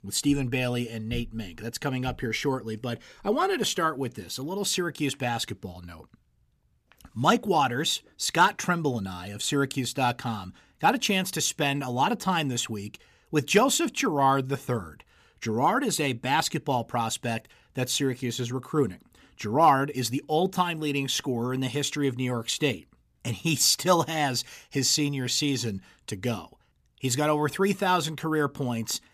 with Stephen Bailey and Nate Mink. That's coming up here shortly. But I wanted to start with this a little Syracuse basketball note. Mike Waters, Scott Trimble, and I of Syracuse.com got a chance to spend a lot of time this week with Joseph Gerard III. Gerard is a basketball prospect that Syracuse is recruiting. Gerard is the all time leading scorer in the history of New York State, and he still has his senior season to go. He's got over 3,000 career points,